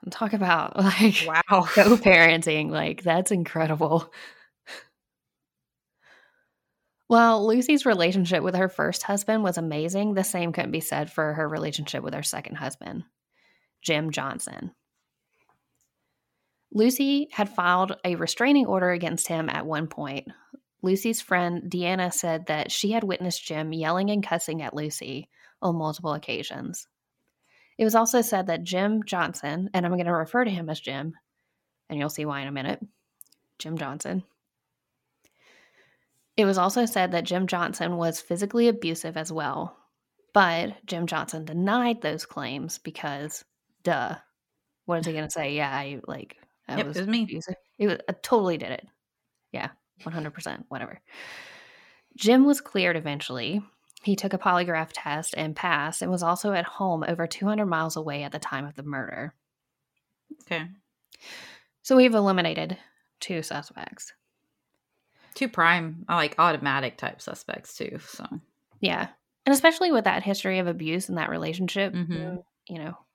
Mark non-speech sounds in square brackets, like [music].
talk about like wow co-parenting [laughs] like that's incredible [laughs] well lucy's relationship with her first husband was amazing the same couldn't be said for her relationship with her second husband jim johnson lucy had filed a restraining order against him at one point. Lucy's friend Deanna said that she had witnessed Jim yelling and cussing at Lucy on multiple occasions. It was also said that Jim Johnson, and I'm going to refer to him as Jim, and you'll see why in a minute. Jim Johnson. It was also said that Jim Johnson was physically abusive as well, but Jim Johnson denied those claims because, duh, what is he going to say? Yeah, I like I yep, was it was me. Abusive. It was, I totally did it. Yeah. One hundred percent. Whatever. Jim was cleared eventually. He took a polygraph test and passed, and was also at home over two hundred miles away at the time of the murder. Okay, so we've eliminated two suspects. Two prime, like automatic type suspects, too. So yeah, and especially with that history of abuse and that relationship, mm-hmm. you know,